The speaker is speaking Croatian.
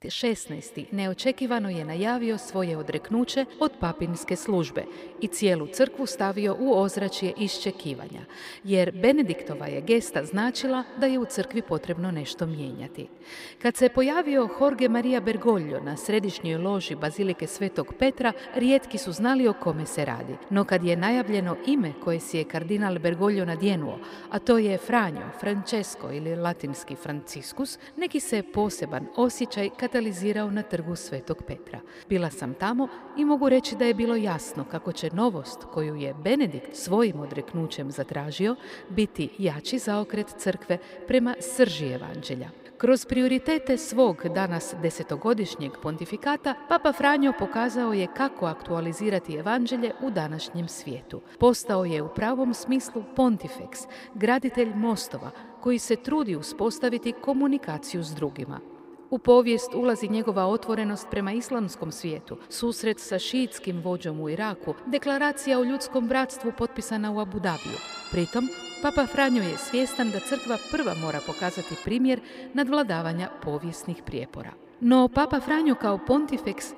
XVI neočekivano je najavio svoje odreknuće od papinske službe i cijelu crkvu stavio u ozračje iščekivanja, jer Benediktova je gesta značila da je u crkvi potrebno nešto mijenjati. Kad se pojavio Jorge Maria Bergoglio na središnjoj loži Bazilike Svetog Petra, rijetki su znali o kome se radi. No kad je najavljeno ime koje si je kardinal Bergoglio nadjenuo, a to je Franjo, Francesco ili latinski Franciscus, neki se poseban osjećaj katalizirao na trgu Svetog Petra. Bila sam tamo i mogu reći da je bilo jasno kako će novost koju je Benedikt svojim odreknućem zatražio biti jači zaokret crkve prema srži evanđelja. Kroz prioritete svog danas desetogodišnjeg pontifikata, Papa Franjo pokazao je kako aktualizirati evanđelje u današnjem svijetu. Postao je u pravom smislu Pontifex, graditelj mostova, koji se trudi uspostaviti komunikaciju s drugima. U povijest ulazi njegova otvorenost prema islamskom svijetu, susret sa šiitskim vođom u Iraku, deklaracija o ljudskom bratstvu potpisana u Abu Dhabiju. Pritom, Papa Franjo je svjestan da crkva prva mora pokazati primjer nadvladavanja povijesnih prijepora. No Papa Franjo kao pontifex